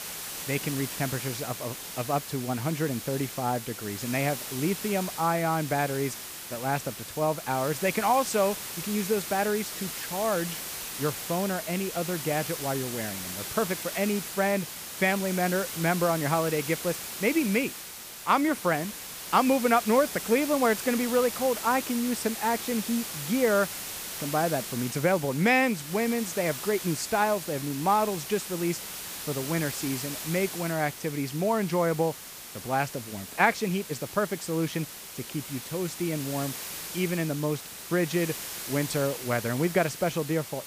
they can reach temperatures of up to 135 degrees and they have lithium ion batteries that last up to 12 hours they can also you can use those batteries to charge your phone or any other gadget while you're wearing them they're perfect for any friend family member member on your holiday gift list maybe me i'm your friend i'm moving up north to cleveland where it's going to be really cold i can use some action heat gear Come buy that for me. It's available in men's, women's. They have great new styles. They have new models just released for the winter season. Make winter activities more enjoyable with a blast of warmth. Action Heat is the perfect solution to keep you toasty and warm even in the most frigid winter weather. And we've got a special deal for,